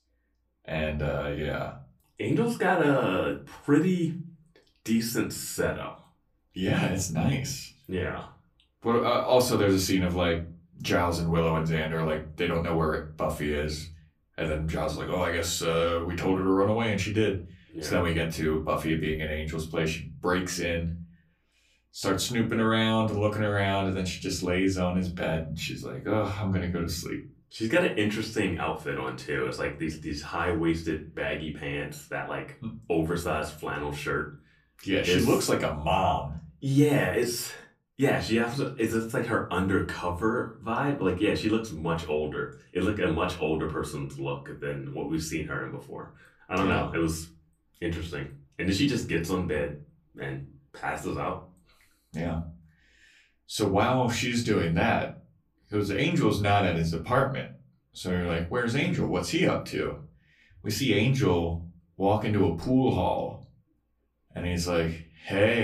and uh yeah angel's got a pretty decent setup yeah it's nice yeah but uh, also there's a scene of like Giles and Willow and Xander like they don't know where Buffy is, and then Giles is like, "Oh, I guess uh, we told her to run away, and she did." Yeah. So then we get to Buffy being at an Angel's place. She breaks in, starts snooping around and looking around, and then she just lays on his bed and she's like, "Oh, I'm gonna go to sleep." She's got an interesting outfit on too. It's like these these high waisted baggy pants, that like oversized flannel shirt. Yeah, it's, she looks like a mom. Yeah, it's. Yeah, she has. Is this like her undercover vibe? Like, yeah, she looks much older. It looked a much older person's look than what we've seen her in before. I don't yeah. know. It was interesting. And then she just gets on bed and passes out. Yeah. So while she's doing that, because Angel's not at his apartment, so you're like, "Where's Angel? What's he up to?" We see Angel walk into a pool hall, and he's like, "Hey,